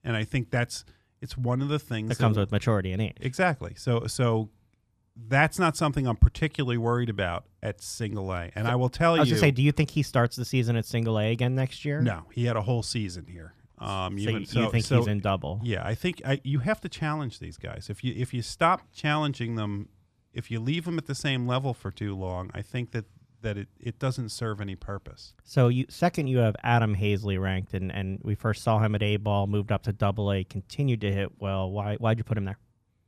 And I think that's it's one of the things that, that comes in, with maturity and age. Exactly. So so that's not something I'm particularly worried about at single A. And so I will tell you. I was going to say, do you think he starts the season at single A again next year? No. He had a whole season here. Um, so, even, so you think so, he's so, in double? Yeah. I think I, you have to challenge these guys. If you, if you stop challenging them. If you leave him at the same level for too long, I think that, that it, it doesn't serve any purpose. So, you, second, you have Adam Hazley ranked, and, and we first saw him at A ball, moved up to double A, continued to hit well. Why, why'd you put him there?